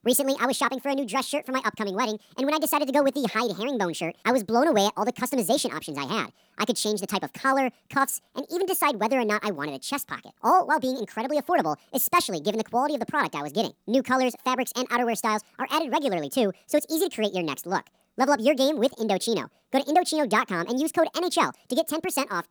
Recently, I was shopping for a new dress shirt for my upcoming wedding, and when I decided to go with the Hyde Herringbone shirt, I was blown away at all the customization options I had. I could change the type of collar, cuffs, and even decide whether or not I wanted a chest pocket, all while being incredibly affordable, especially given the quality of the product I was getting. New colors, fabrics, and outerwear styles are added regularly too, so it's easy to create your next look level up your game with indochino go to indochino.com and use code nhl to get 10% off